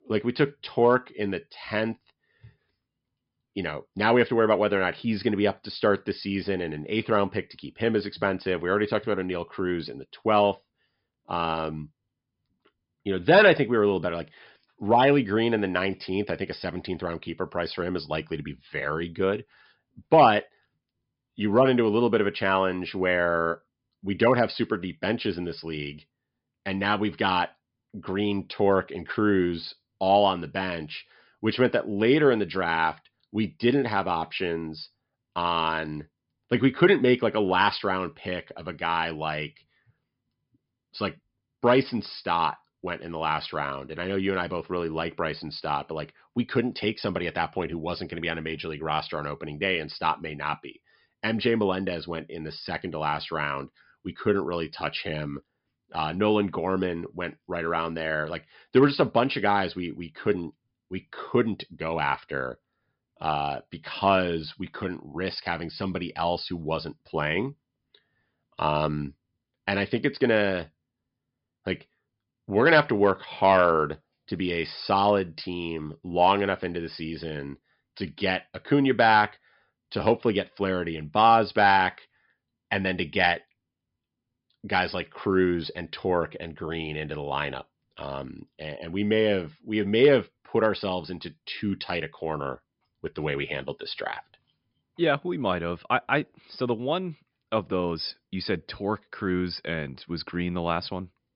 like we took Torque in the tenth. You know, now we have to worry about whether or not he's going to be up to start the season, and an eighth round pick to keep him as expensive. We already talked about O'Neill Cruz in the twelfth. Um, you know, then I think we were a little better, like Riley Green in the nineteenth. I think a seventeenth round keeper price for him is likely to be very good, but you run into a little bit of a challenge where we don't have super deep benches in this league, and now we've got Green, Torque, and Cruz all on the bench, which meant that later in the draft. We didn't have options on like we couldn't make like a last round pick of a guy like it's like Bryson Stott went in the last round and I know you and I both really like Bryson Stott but like we couldn't take somebody at that point who wasn't going to be on a major league roster on opening day and Stott may not be. MJ Melendez went in the second to last round. We couldn't really touch him. Uh, Nolan Gorman went right around there. like there were just a bunch of guys we we couldn't we couldn't go after. Uh, because we couldn't risk having somebody else who wasn't playing, um, and I think it's gonna, like, we're gonna have to work hard to be a solid team long enough into the season to get Acuna back, to hopefully get Flaherty and Boz back, and then to get guys like Cruz and Torque and Green into the lineup. Um, and, and we may have we may have put ourselves into too tight a corner. With the way we handled this draft, yeah, we might have. I, I, so the one of those you said, Torque Cruz, and was Green the last one?